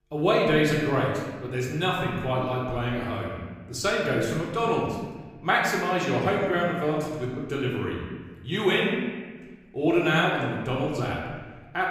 Away days are great, but there's nothing quite like playing at home. The same goes for McDonald's. Maximize your home ground advantage with McDelivery. You in? Order now on the McDonald's app at